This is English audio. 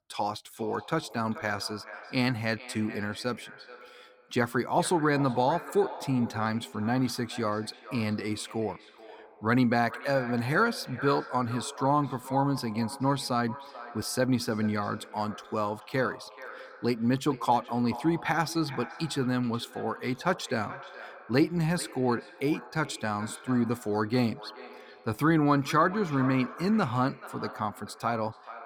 tossed four touchdown passes and had two interceptions. Jeffrey also ran the ball 14 times for 96 yards and a score. Running back Evan Harris built on his strong performance against Northside with 77 yards on 12 carries. Leighton Mitchell caught only three passes, but each of them was for a touchdown. Leighton has scored eight touchdowns through the four games. The three-and-one Chargers remain in the hunt for the conference title,